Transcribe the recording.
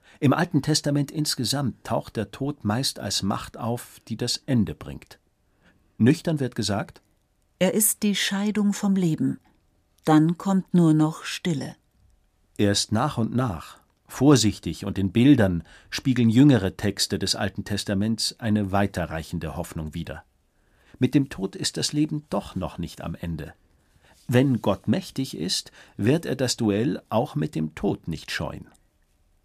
Im Alten Testament insgesamt taucht der Tod meist als Macht auf, die das Ende bringt. Nüchtern wird gesagt Er ist die Scheidung vom Leben, dann kommt nur noch Stille. Erst nach und nach, vorsichtig und in Bildern spiegeln jüngere Texte des Alten Testaments eine weiterreichende Hoffnung wider. Mit dem Tod ist das Leben doch noch nicht am Ende. Wenn Gott mächtig ist, wird er das Duell auch mit dem Tod nicht scheuen.